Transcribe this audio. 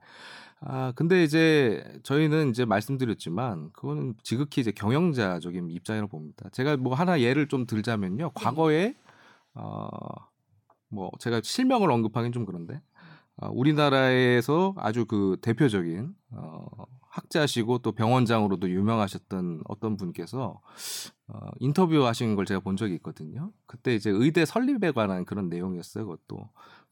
아~ 근데 이제 저희는 이제 말씀드렸지만 그거는 지극히 이제 경영자적인 입장이라고 봅니다 제가 뭐 하나 예를 좀 들자면요 과거에 어~ 뭐 제가 실명을 언급하기는 좀 그런데 우리나라에서 아주 그 대표적인 어~ 학자시고 또 병원장으로도 유명하셨던 어떤 분께서 어~ 인터뷰 하신 걸 제가 본 적이 있거든요 그때 이제 의대 설립에 관한 그런 내용이었어요 그것도